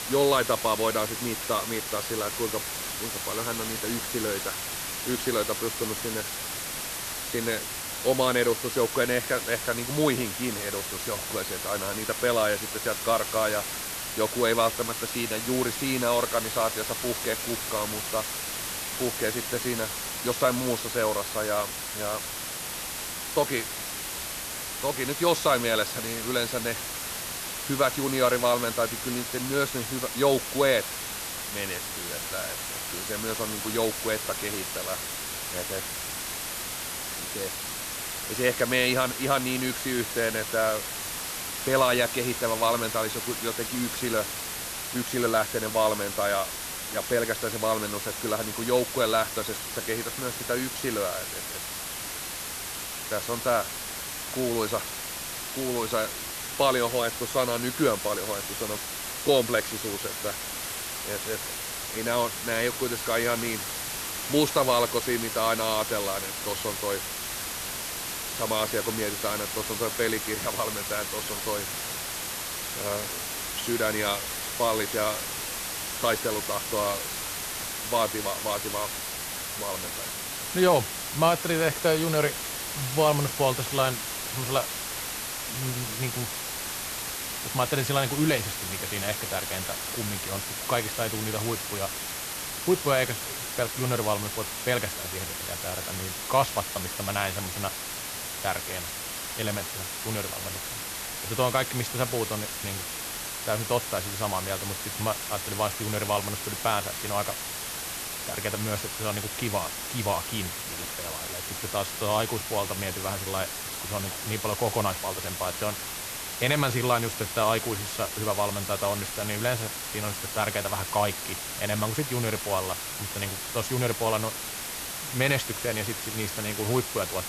jollain tapaa voidaan sitten mittaa, mittaa, sillä, että kuinka, kuinka paljon hän on niitä yksilöitä, yksilöitä pystynyt sinne, sinne, omaan edustusjoukkueen ehkä, ehkä niin muihinkin edustusjoukkueisiin, että ainahan niitä pelaa ja sitten sieltä karkaa ja joku ei välttämättä siinä, juuri siinä organisaatiossa puhkee kukkaa, mutta puhkee sitten siinä jossain muussa seurassa ja, ja toki toki nyt jossain mielessä niin yleensä ne hyvät juniorivalmentajat niin kyllä myös ne joukkueet menestyy, että, et, et kyllä se myös on niin kuin joukkuetta kehittävä, et, et, ei, se, ei, se, ehkä mene ihan, ihan niin yksi yhteen, että pelaaja kehittävä valmentaja olisi jotenkin yksilö, yksilölähteinen valmentaja ja pelkästään se valmennus, että kyllähän niin kuin joukkueen lähtöisesti sä kehität myös sitä yksilöä, tässä on tämä kuuluisa, kuuluisa paljon hoettu sana, nykyään paljon hoettu sana, kompleksisuus, että et, et, ei nämä, ole, nämä, ei ole kuitenkaan ihan niin mustavalkoisia, mitä aina ajatellaan, että tuossa on toi sama asia, kun mietitään aina, että tuossa on toi pelikirjavalmentaja, että tuossa on toi äh, sydän ja pallit ja taistelutahtoa vaativa, vaativa valmentaja. No joo, mä ajattelin, että ehkä tämä juniori niin kuin, jos mä silloin, niin kuin yleisesti, mikä siinä ehkä tärkeintä kumminkin on, sitten kun kaikista ei tule niitä huippuja, huippuja eikä juniorivalmennus voi pelkästään siihen tietenkään täydetä, niin kasvattamista mä näin semmoisena tärkeänä elementtinä juniorivalmennuksena. Että tuo on kaikki, mistä sä puhut, on niin, niin täysin totta sitä samaa mieltä, mutta sitten mä ajattelin vain sitä juniorivalmennusta ylipäänsä, että siinä on aika tärkeää myös, että se on niin kiva, kivaakin niille pelaajille. Et sitten taas tuota aikuispuolta mietin vähän sillä että kun se on niin, paljon kokonaisvaltaisempaa, että se on enemmän sillä just, että aikuisissa hyvä valmentaja tai onnistuu, niin yleensä siinä on sitten tärkeää vähän kaikki, enemmän kuin sitten junioripuolella, mutta niin tuossa junioripuolella no menestykseen ja sitten niistä niin huippuja